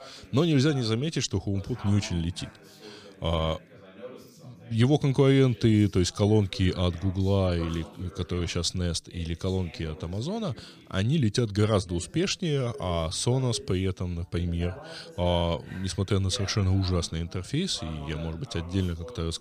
но нельзя не заметить, что HomePod не очень летит. Его конкуренты, то есть колонки от Гугла или которые сейчас Nest или колонки от Amazon, они летят гораздо успешнее, а Sonos при этом, например, несмотря на совершенно ужасный интерфейс и я, может быть, отдельно как-то